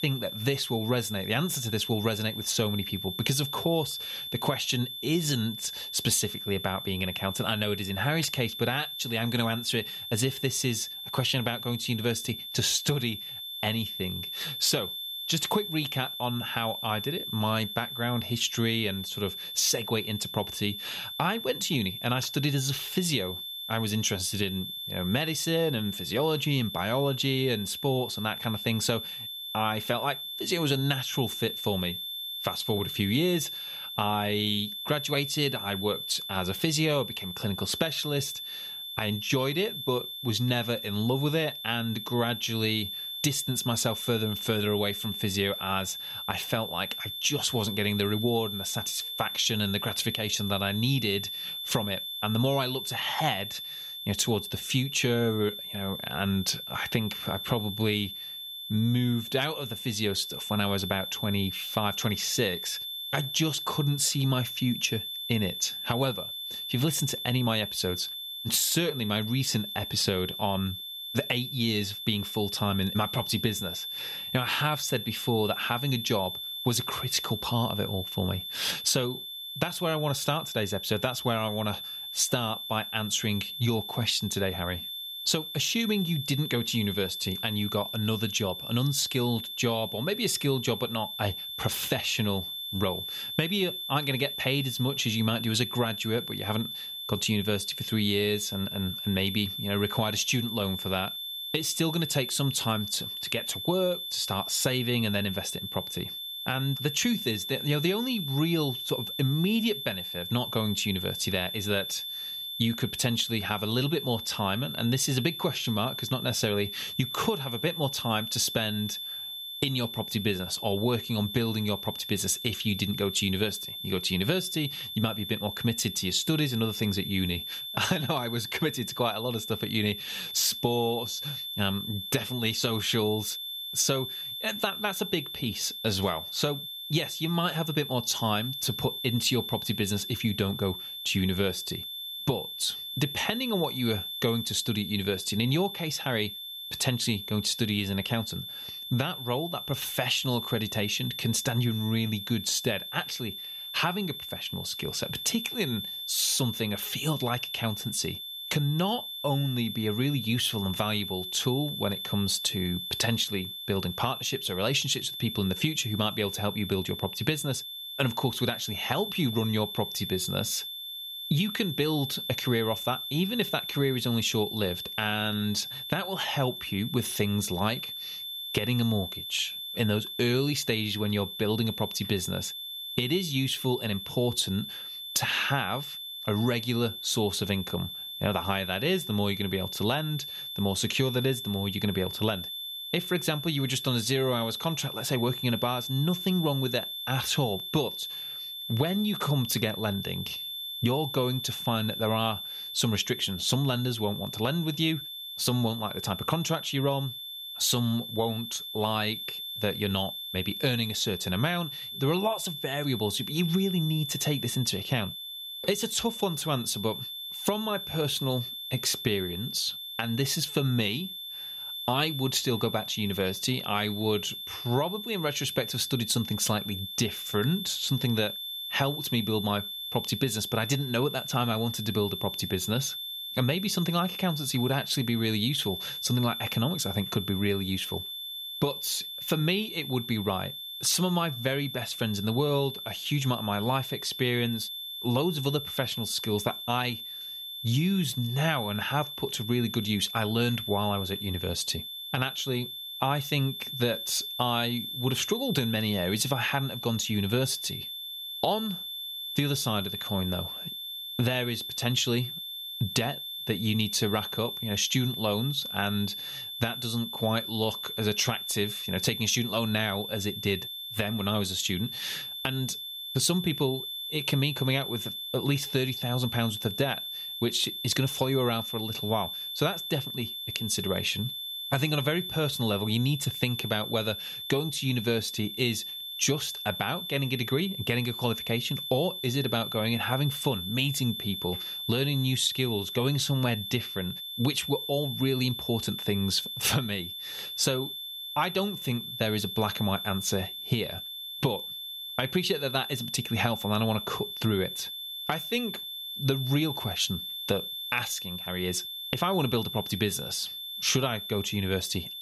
that this will resonate. The answer to this will resonate with so many people because, of course, the question isn't specifically about being an accountant. I know it is in Harry's case, but actually, I'm going to answer it as if this is a question about going to university to study anything. So, just a quick recap on how I did it, my background history, and sort of segue into property. I went to uni and I studied as a physio. I was interested in, you know, medicine and physiology and biology and sports and that kind of thing. So I felt like physio was a natural fit for me. Fast forward a few years. I graduated, I worked as a physio, became a clinical specialist. I enjoyed it, but was never in love with it, and gradually distanced myself further and further away from physio as I felt like I just wasn't getting the reward and the satisfaction and the gratification that I needed from it. And the more I looked ahead, you know, towards the future, you know, and I think I probably moved out of the physio stuff when I was about 25, 26, I just couldn't see my future in it. However, if you've listened to any of my episodes, and certainly my recent episode on the 8 years of being full time in my property business. You know I have said before that having a job was a critical part of it all for me. So that's where I want to start today's episode. That's where I want to start by answering your question today Harry. So assuming you didn't go to university and you got another job, an unskilled job or maybe a skilled job but not a professional role. Maybe you aren't going to get paid as much as you might do as a graduate but you haven't to university for three years and, and and maybe, you know, required a student loan for that, it's still going to take some time to, to get to work, to start saving and then invest it in property. And the truth is that, you know, the only real sort of immediate benefit of not going to university there is that you could potentially have a little bit more time. And, and this is a big question mark, because not necessarily, you could have a bit more time to spend in your property business, or working on building your property business, if you didn't go to university, you go to university. You might be a bit more committed to your studies and other things at uni. I know I was committed to quite a lot of stuff at uni: sports, um, definitely socials. So that that's a big piece as well. So yes, you might have a bit more time to put into your property business if you don't go to university. But depending on what you are going to study at university, and in your case, Harry potentially going to study as an accountant that role that professional accreditation can stand you in really good stead actually having a professional skill set particularly in something a field like accountancy can not only be a really useful and valuable tool when it comes to potentially building partnerships or relationships with people in the future who might be able to help you build your property business and of course would actually help you run your property business you can build a career off that, even if that career is only short-lived. And that will help you with things like getting a mortgage in those early stages when you're building a property business. It is useful and important to have a regular source of income. You know, the higher that is, the more you're going to be able to lend, the more secure that is, the more you're going to be able to lend. If, for example, you were just on a zero-hours contract, let's say working in a bar, there's nothing wrong with it at all. But when you come to get lending, you're going to find that there are some restrictions. Some lenders won't want to lend with you. Some won't like the type of contract you're on. Some won't like that you're not maybe earning a certain amount. There are lots of variables, but you really need to take this into account. It's a tough one to answer, but from my personal experience, and this is for me, I would still go back to university. I would probably, in retrospect, have studied something slightly different, something that helped me build my property business but i didn't know at that time i wanted to build a property business and maybe something like accountancy would actually be really useful something like economics i think could be really useful but for me it would be right some of my very best friends in the world a huge amount of my life experience loads of other professional skills that i use now and have put to really good use i learned while i was at university and actually i think that i would have struggled in many areas if i hadn't have gone to university on the other side of the coin, though, there is potentially debt that you need to rack up, you know, student loans, and that doesn't quite look as attractive, you know, taking a student loan now as it did then when I was a student. And for some people, it can mean coming out with at least £30,000 worth of debt, which is going to follow you around for a little while. So that's definitely a consideration. I think on a very personal level, you need to think about whether going to university is just about getting a degree and getting a qualification, or is it about going and having fun, meeting people, learning new skills, going somewhere different, which were all really important things for me? So I don't think there is a black and white answer here, but I appreciate that that isn't particularly helpful and I don't want to cut through it. I think the real question that asking Harry is if I want to build a property business, should I go to university